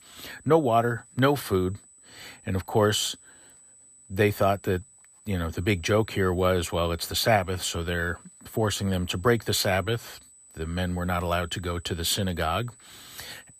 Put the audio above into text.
no water no food and of course they thought that you know the big joke here was well it's the sabbath so they're forcing them to break the sabbath the men were not allowed to go to the synagogue